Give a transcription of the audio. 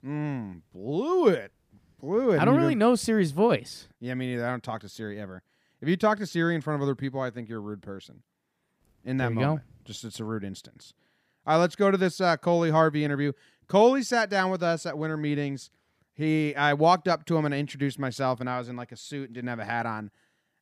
Mmm. Blew it. Blew it. I don't even... really know Siri's voice. Yeah, me neither. I don't talk to Siri ever. If you talk to Siri in front of other people, I think you're a rude person. In that you moment, go. just it's a rude instance. All right, let's go to this uh, Coley Harvey interview. Coley sat down with us at winter meetings. He, I walked up to him and I introduced myself, and I was in like a suit and didn't have a hat on.